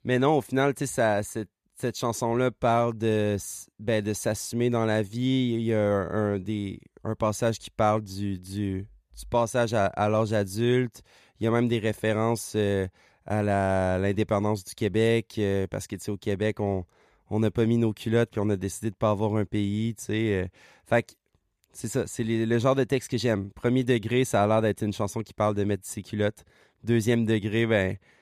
Mais non, au final, tu sais, ça... C'est... Cette chanson-là parle de, ben, de s'assumer dans la vie. Il y a un, un, des, un passage qui parle du, du, du passage à, à l'âge adulte. Il y a même des références euh, à, la, à l'indépendance du Québec. Euh, parce que, tu sais, au Québec, on n'a on pas mis nos culottes puis on a décidé de ne pas avoir un pays, tu sais. Euh, fait que c'est ça. C'est le, le genre de texte que j'aime. Premier degré, ça a l'air d'être une chanson qui parle de mettre ses culottes. Deuxième degré, ben,